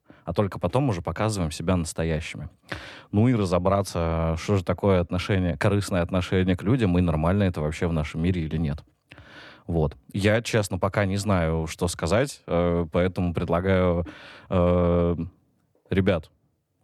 а только потом уже показываем себя настоящими. Ну и разобраться, что же такое отношение, корыстное отношение к людям и нормально это вообще в нашем мире или нет. Вот. Я, честно, пока не знаю, что сказать, поэтому предлагаю ребят